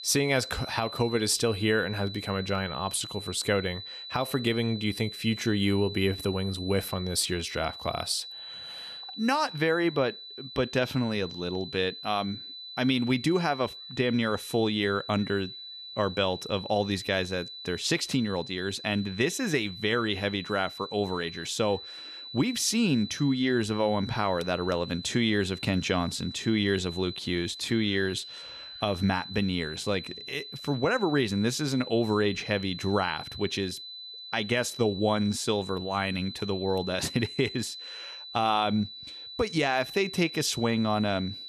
Seeing as co- how COVID is still here and has become a giant obstacle for scouting, how forgiving do you think future you will be if the wings whiff on this year's draft class? Not very but but definitely a little bit Um, i mean we do have a f- damn near a full year under our belt of all these guys that their 16 year old years and this is a very heavy draft for overagers so we've seen two years of Owen power that are relevant two years of ken johnson two years of luke hughes two years of matt beniers like it, for whatever reason this is an overage heavy draft which is i guess the one silver lining to the world as it is Um, but yeah, if they take a swing on a,